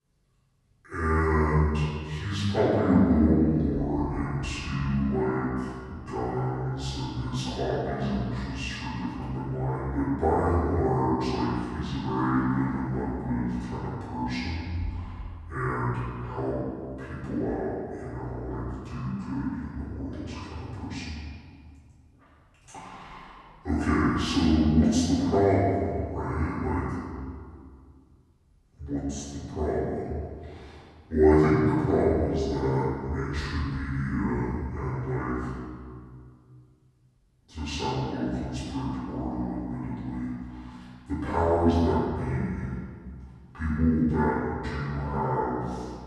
and he's probably a little more into like guns and his hobbies and interests are different than mine. But by and large, like he's a very live and let live kind of person and help people out, you know, like do good in the world kind of person. Okay, so what's the problem, right? Like, what's the problem? Well, I think the problem is that mainstream media and like, to sound a little conspiratorial, admittedly, the powers that be, people that do have.